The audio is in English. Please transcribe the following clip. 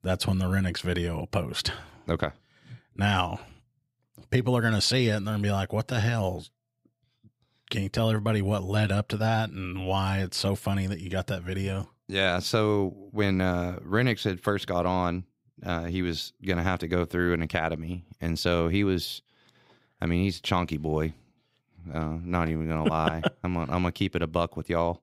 That's when the Renix video will post. Okay. Now, people are going to see it and they're going to be like, what the hell? Can you tell everybody what led up to that and why it's so funny that you got that video? Yeah. So, when uh, Renix had first got on, uh, he was going to have to go through an academy. And so, he was, I mean, he's a chonky boy. Uh, not even going to lie. I'm going gonna, I'm gonna to keep it a buck with y'all.